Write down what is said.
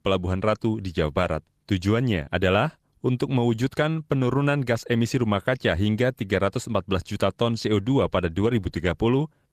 Pelabuhan Ratu di Jawa Barat. Tujuannya adalah untuk mewujudkan penurunan gas emisi rumah kaca hingga 314 juta ton CO2 pada